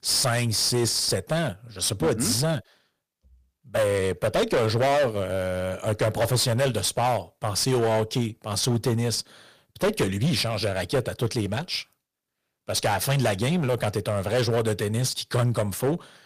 5, 6, 7 ans. Je ne sais pas, mm-hmm. 10 ans. Ben, peut-être qu'un joueur, qu'un euh, professionnel de sport, pensez au hockey, pensez au tennis, peut-être que lui, il change de raquette à tous les matchs. Parce qu'à la fin de la game, là, quand tu es un vrai joueur de tennis qui cogne comme faux, ouais.